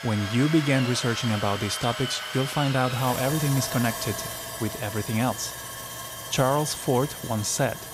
When you begin researching about these topics, you'll find out how everything is connected with everything else. Charles Ford once said,